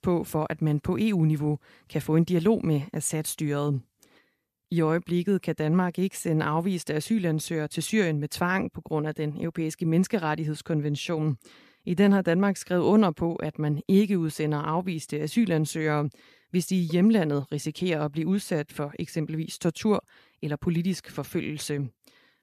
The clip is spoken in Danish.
på, for at man på EU-niveau kan få en dialog med Assad-styret. I øjeblikket kan Danmark ikke sende afviste asylansøgere til Syrien med tvang på grund af den europæiske menneskerettighedskonvention. I den har Danmark skrevet under på, at man ikke udsender afviste asylansøgere, hvis de i hjemlandet risikerer at blive udsat for eksempelvis tortur eller politisk forfølgelse.